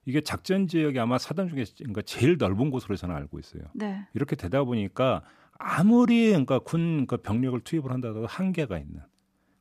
이게 작전 지역이 아마 사단 중에 제일 넓은 곳으로 저는 알고 있어요. 네. 이렇게 되다 보니까 아무리 그러니까 군 병력을 투입을 한다도 한계가 있는.